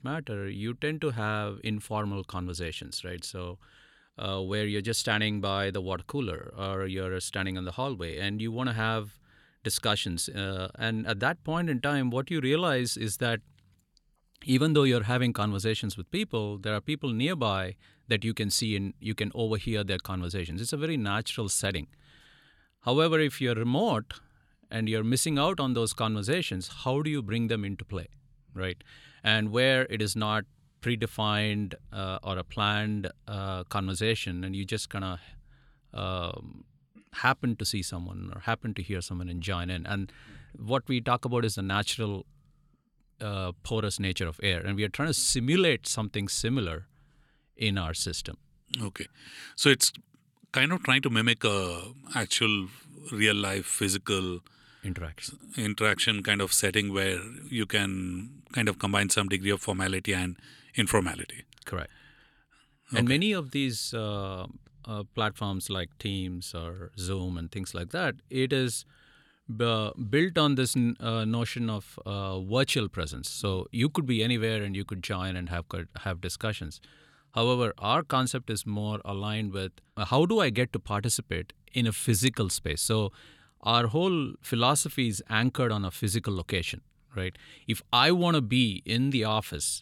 matter, you tend to have informal conversations, right? So, uh, where you're just standing by the water cooler or you're standing in the hallway and you want to have discussions. Uh, and at that point in time, what you realize is that even though you're having conversations with people, there are people nearby that you can see and you can overhear their conversations. It's a very natural setting. However, if you're remote, and you're missing out on those conversations. How do you bring them into play, right? And where it is not predefined uh, or a planned uh, conversation, and you just kind of uh, happen to see someone or happen to hear someone and join in. And what we talk about is the natural uh, porous nature of air, and we are trying to simulate something similar in our system. Okay, so it's kind of trying to mimic a actual real life physical. Interaction, interaction, kind of setting where you can kind of combine some degree of formality and informality, correct? Okay. And many of these uh, uh, platforms, like Teams or Zoom and things like that, it is b- built on this n- uh, notion of uh, virtual presence. So you could be anywhere and you could join and have have discussions. However, our concept is more aligned with how do I get to participate in a physical space? So our whole philosophy is anchored on a physical location right if i want to be in the office